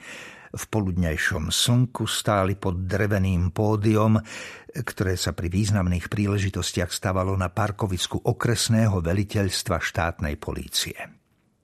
V poludnejšom slnku stáli pod dreveným pódium, ktoré sa pri významných príležitostiach stávalo na parkovisku okresného veliteľstva štátnej polície.